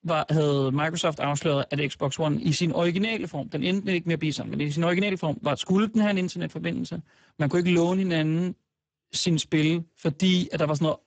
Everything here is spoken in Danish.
var, havde Microsoft afsløret at Xbox One i sin originale form den endte ikke med at men i sin originale form var skulle den have en internetforbindelse. Man kunne ikke låne hinanden sin spil, fordi at der var sådan noget